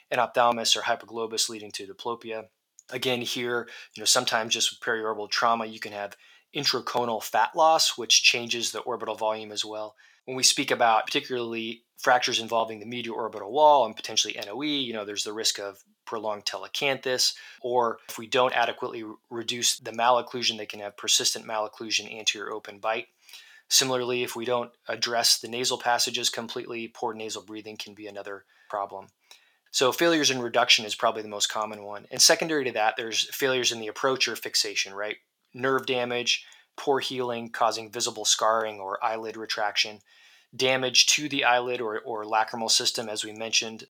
an or hypoglobus leading to diplopia Again, here, you know, sometimes just with periorbital trauma, you can have intraconal fat loss, which changes the orbital volume as well. When we speak about particularly fractures involving the medial orbital wall and potentially NOE, you know, there's the risk of prolonged telecanthus, or if we don't adequately r- reduce the malocclusion, they can have persistent malocclusion anterior open bite. Similarly, if we don't address the nasal passages completely, poor nasal breathing can be another problem. So failures in reduction is probably the most common one, and secondary to that, there's failures in the approach or fixation, right? Nerve damage, poor healing, causing visible scarring or eyelid retraction, damage to the eyelid or, or lacrimal system. As we mentioned,